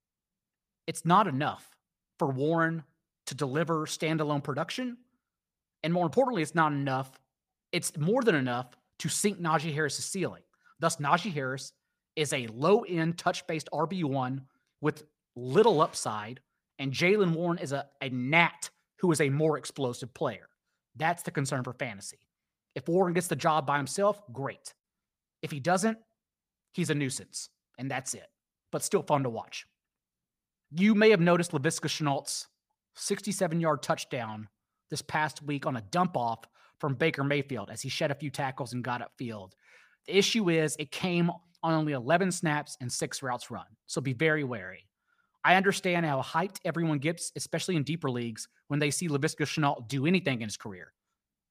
it's not enough for Warren to deliver standalone production. And more importantly, it's not enough. It's more than enough to sink Najee Harris's ceiling. Thus, Najee Harris is a low-end touch-based RB1 with Little upside, and Jalen Warren is a gnat a who is a more explosive player. That's the concern for fantasy. If Warren gets the job by himself, great. If he doesn't, he's a nuisance, and that's it, but still fun to watch. You may have noticed LaVisca Schnault's 67 yard touchdown this past week on a dump off from Baker Mayfield as he shed a few tackles and got upfield. The issue is it came on only 11 snaps and six routes run. So be very wary. I understand how hyped everyone gets, especially in deeper leagues, when they see LaVisca Chenault do anything in his career.